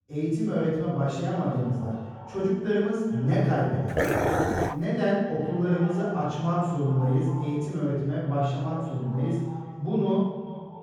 eğitim öğretime başlayamadığımızda, çocuklarımız ne kaybeder, neden okullarımızı açmak zorundayız, eğitim öğretime başlamak zorundayız, bunu